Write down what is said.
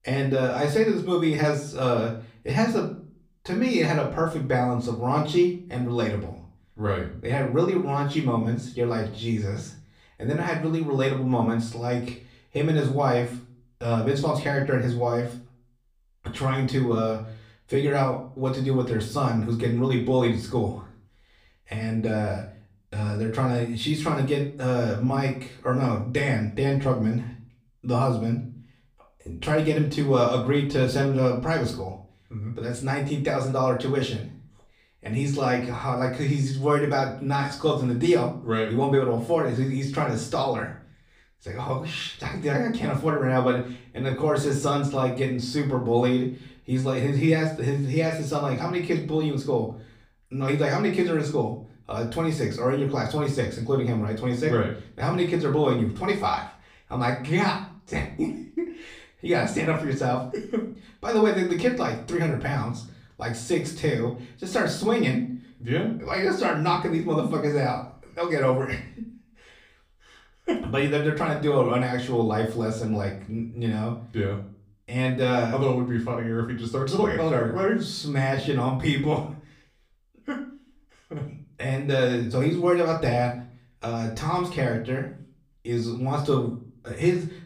and uh, I say that this movie has, uh it has a, to me, it had a perfect balance of raunchy and relatable right they had really raunchy moments you're like jesus and then i had really relatable moments like him and his wife uh vince Vaughn's character and his wife trying to uh figure out what to do with their son who's getting really bullied at school and uh, uh they're trying to she's trying to get uh mike or no dan dan trugman the husband and try to get him to uh, agree to send him to a private school mm-hmm. but that's $19000 tuition and he's like, like he's worried about not closing the deal. Right, he won't be able to afford it. He's trying to stall her. He's like, oh, sh- I, I can't afford it right now. But and of course, his son's like getting super bullied. He's like, his he asked his he asked his son like, how many kids bully you in school? No, he's like, how many kids are in school? Uh, twenty six. Or in your class, twenty six, including him, right? Twenty six. Right. And how many kids are bullying you? Twenty five. I'm like, yeah. God, you gotta stand up for yourself. By the way, the, the kid's like three hundred pounds like six two just start swinging yeah like just start knocking these motherfuckers out they'll get over it but they're, they're trying to do a, an actual life lesson like n- you know yeah and uh, although it would be funnier if he just started start, start. smashing on people and uh, so he's worried about that uh, tom's character is wants to his